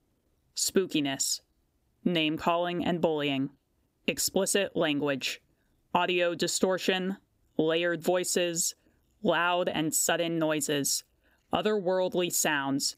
spookiness, name calling and bullying, explicit language, audio distortion, layered voices, loud and sudden noises, otherworldly sounds,